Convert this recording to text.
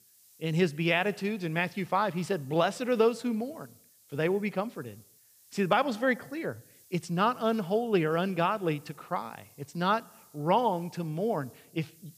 In his beatitudes in Matthew 5, he said, "Blessed are those who mourn, for they will be comforted." See, the Bible's very clear. It's not unholy or ungodly to cry. It's not Wrong to mourn. If